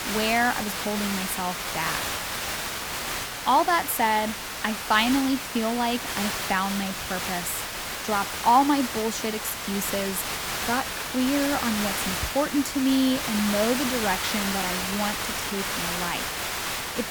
Where I was holding myself back. All that said, I finally feel like I've found my purpose, dropped all my bullshit excuses, got clear on what's important to me, and know the direction that I want to take my life. It